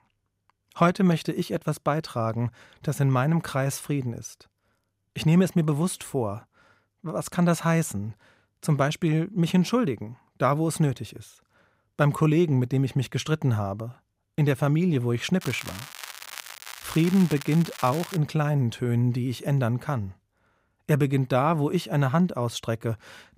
Heute möchte ich etwas beitragen, das in meinem Kreis Frieden ist. Ich nehme es mir bewusst vor. Was kann das heißen? Zum Beispiel mich entschuldigen, da wo es nötig ist. Beim Kollegen, mit dem ich mich gestritten habe. In der Familie, wo ich schnippisch war. Frieden beginnt auch in kleinen Tönen, die ich ändern kann. Er beginnt da, wo ich eine Hand ausstrecke,